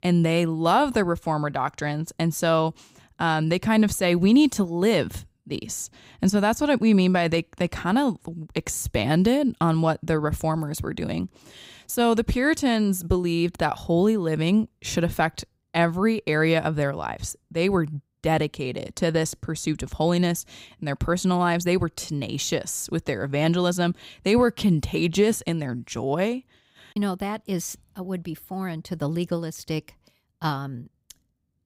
and they love the reformer doctrines and so um, they kind of say we need to live and so that's what we mean by they—they kind of expanded on what the reformers were doing. So the Puritans believed that holy living should affect every area of their lives. They were dedicated to this pursuit of holiness in their personal lives. They were tenacious with their evangelism. They were contagious in their joy. You know that is would be foreign to the legalistic. Um,